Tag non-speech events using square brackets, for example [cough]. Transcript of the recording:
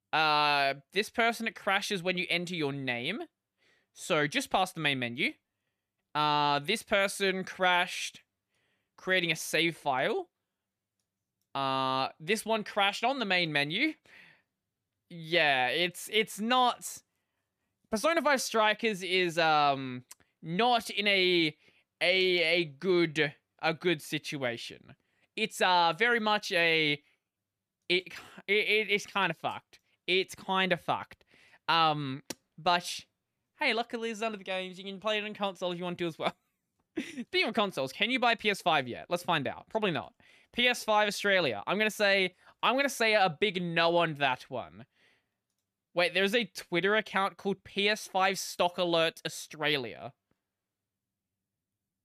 Uh, this person, it crashes when you enter your name. So, just past the main menu. Uh, this person crashed creating a save file. Uh, this one crashed on the main menu. Yeah, it's, it's not... Persona Vice Strikers is, um, not in a, a, a good, a good situation. It's, uh, very much a... It, it, it's kind of fucked. It's kind of fucked, um, but sh- hey, luckily it's under the games. You can play it on console if you want to as well. Speaking [laughs] of consoles, can you buy PS5 yet? Let's find out. Probably not. PS5 Australia. I'm gonna say I'm gonna say a big no on that one. Wait, there's a Twitter account called PS5 Stock Alert Australia.